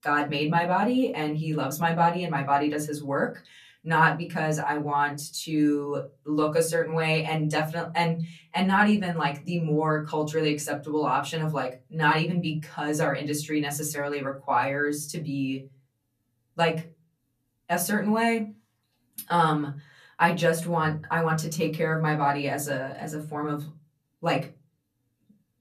god made my body and he loves my body and my body does his work not because i want to look a certain way and definitely and and not even like the more culturally acceptable option of like not even because our industry necessarily requires to be like a certain way um I just want I want to take care of my body as a as a form of like